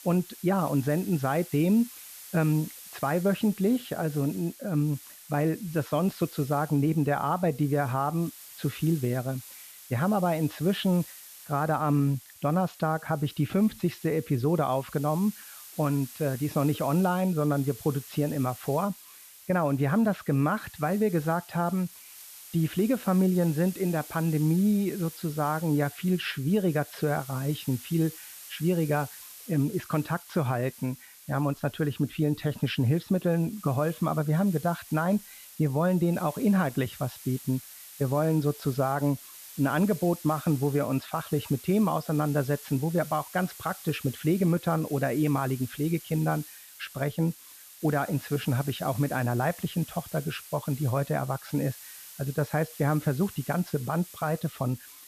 und ja, und senden seitdem. zweiwöchentlich, also ähm, weil das sonst sozusagen neben der Arbeit, die wir haben, zu viel wäre. Wir haben aber inzwischen, gerade am Donnerstag, habe ich die 50. Episode aufgenommen und äh, die ist noch nicht online, sondern wir produzieren immer vor. Genau, und wir haben das gemacht, weil wir gesagt haben, die Pflegefamilien sind in der Pandemie sozusagen ja viel schwieriger zu erreichen, viel schwieriger ist, Kontakt zu halten. Wir haben uns natürlich mit vielen technischen Hilfsmitteln geholfen, aber wir haben gedacht, nein, wir wollen denen auch inhaltlich was bieten. Wir wollen sozusagen ein Angebot machen, wo wir uns fachlich mit Themen auseinandersetzen, wo wir aber auch ganz praktisch mit Pflegemüttern oder ehemaligen Pflegekindern sprechen. Oder inzwischen habe ich auch mit einer leiblichen Tochter gesprochen, die heute erwachsen ist. Also das heißt, wir haben versucht, die ganze Bandbreite von